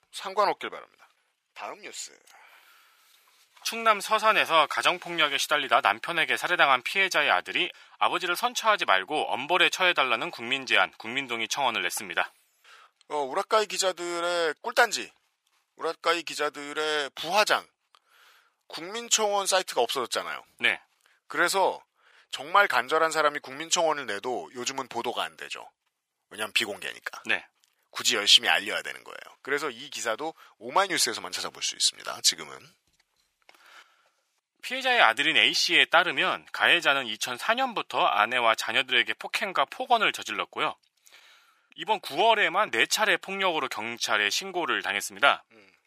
상관 없길 바랍니다. 다음 뉴스. 충남 서산에서 가정 폭력에 시달리다 남편에게 살해당한 피해자의 아들이 아버지를 선처하지 말고 엄벌에 처해달라는 국민제안 국민동의 청원을 냈습니다. 어, 우라카이 기자들의 꿀단지, 우라카이 기자들의 부화장, 국민청원 사이트가 없어졌잖아요. 네. 그래서 정말 간절한 사람이 국민청원을 내도 요즘은 보도가 안 되죠. 왜냐하면 비공개니까. 네. 굳이 열심히 알려야 되는 거예요. 그래서 이 기사도 오마이뉴스에서만 찾아볼 수 있습니다. 지금은. 피해자의 아들인 A씨에 따르면 가해자는 2004년부터 아내와 자녀들에게 폭행과 폭언을 저질렀고요. 이번 9월에만 4차례 폭력으로 경찰에 신고를 당했습니다.